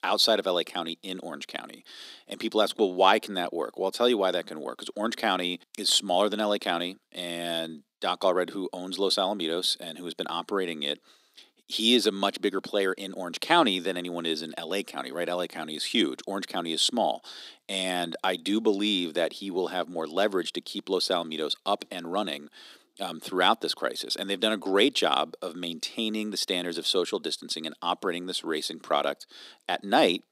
outside of LA County in Orange County. And people ask, well, why can that work? Well, I'll tell you why that can work because Orange County is smaller than LA County. And Doc Allred, who owns Los Alamitos and who has been operating it, he is a much bigger player in orange county than anyone is in la county right la county is huge orange county is small and i do believe that he will have more leverage to keep los alamitos up and running um, throughout this crisis and they've done a great job of maintaining the standards of social distancing and operating this racing product at night